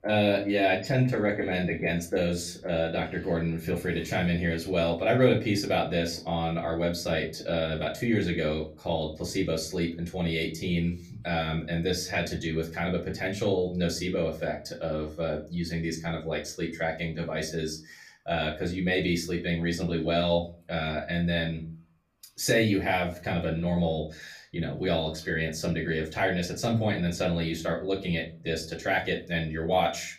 Uh, yeah, I tend to recommend against those, uh, Dr. Gordon. Feel free to chime in here as well. But I wrote a piece about this on our website uh, about two years ago called Placebo Sleep in 2018. Um, and this had to do with kind of a potential nocebo effect of uh, using these kind of like sleep tracking devices because uh, you may be sleeping reasonably well uh, and then say you have kind of a normal you know we all experience some degree of tiredness at some point and then suddenly you start looking at this to track it and your watch